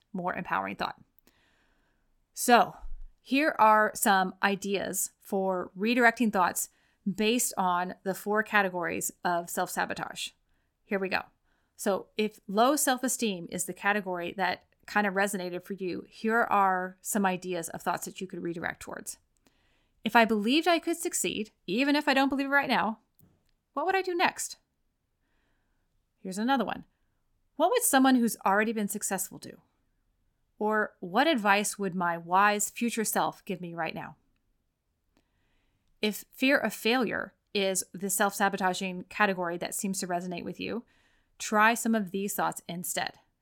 more empowering thought. So, here are some ideas for redirecting thoughts based on the four categories of self sabotage. Here we go. So, if low self esteem is the category that kind of resonated for you, here are some ideas of thoughts that you could redirect towards. If I believed I could succeed, even if I don't believe it right now, what would I do next? Here's another one. What would someone who's already been successful do? Or what advice would my wise future self give me right now? If fear of failure is the self sabotaging category that seems to resonate with you, try some of these thoughts instead.